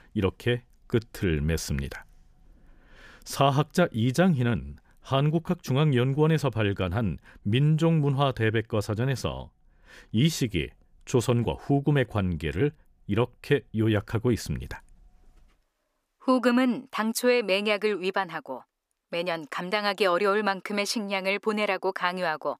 이렇게 끝을 맺습니다. 사학자 이장희는 한국학중앙연구원에서 발간한 민족문화대백과사전에서 이 시기 조선과 후금의 관계를 이렇게 요약하고 있습니다. 후금은 당초의 맹약을 위반하고 매년 감당하기 어려울 만큼의 식량을 보내라고 강요하고